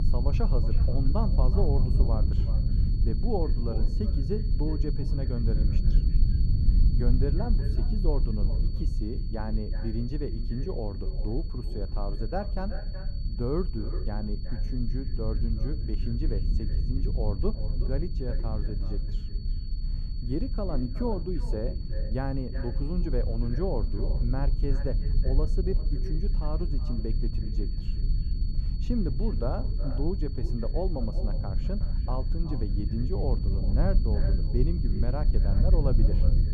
savaşa hazır ondan fazla ordusu vardır ve bu orduların 8'i Doğu cephesine gönderilmiştir. Gönderilen bu 8 ordunun ikisi yani 1. ve 2. ordu Doğu Prusya'ya taarruz ederken 4'ü yani 3. 4. 5. ve 8. ordu Galicia'ya taarruz edecektir. Geri kalan iki ordu ise yani 9. ve 10. ordu merkezde olası bir 3. taarruz için bekletilecektir. Şimdi burada Doğu cephesinde olmamasına karşın 6. ve 7. ordunun nerede olduğunu benim gibi merak edenler olabilir.